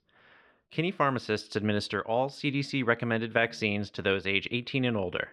Kinney Pharmacists administer all CDC recommended vaccines to those age 18 and older,